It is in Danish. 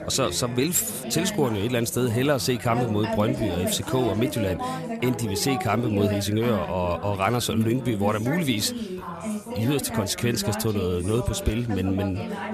Og så, så vil tilskuerne jo et eller andet sted hellere se kampe mod Brøndby og FCK og Midtjylland, end de vil se kampe mod Helsingør og, og Randers og Lyngby, hvor der muligvis i yderste konsekvens kan stå noget, på spil, men, men